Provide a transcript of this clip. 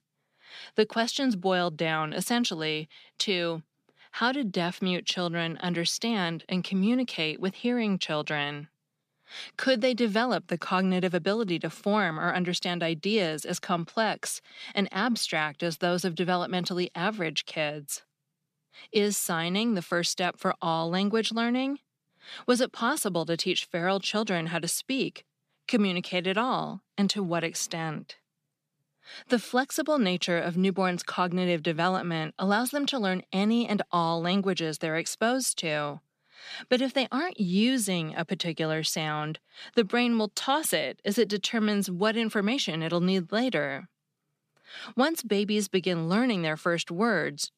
The questions boiled down, essentially, to how did deaf mute children understand and communicate with hearing children? Could they develop the cognitive ability to form or understand ideas as complex and abstract as those of developmentally average kids? Is signing the first step for all language learning? Was it possible to teach feral children how to speak, communicate at all, and to what extent? The flexible nature of newborns' cognitive development allows them to learn any and all languages they're exposed to. But if they aren't using a particular sound, the brain will toss it as it determines what information it'll need later. Once babies begin learning their first words